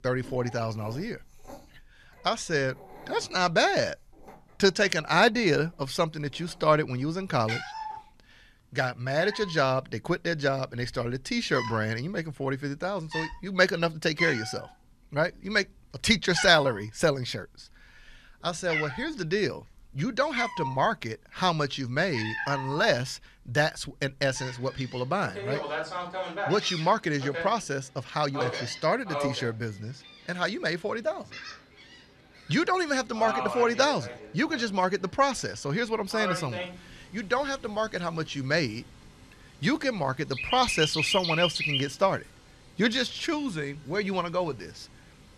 thirty, forty thousand dollars a year." I said, "That's not bad. To take an idea of something that you started when you was in college, got mad at your job, they quit their job and they started a t-shirt brand, and you're making forty, fifty thousand. So you make enough to take care of yourself, right? You make a teacher salary selling shirts." I said well here's the deal. You don't have to market how much you've made unless that's in essence what people are buying, right? What you market is your process of how you actually started the t-shirt business and how you made 40,000. You don't even have to market the 40,000. You can just market the process. So here's what I'm saying to someone. You don't have to market how much you made. You can market the process so someone else can get started. You're just choosing where you want to go with this